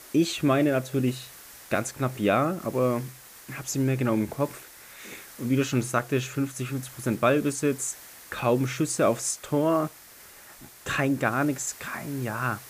Ich meine natürlich ganz knapp ja, aber ich habe sie mir genau im Kopf. Und wie du schon sagte, ich 50-50% Ballbesitz, kaum Schüsse aufs Tor, kein gar nichts, kein ja.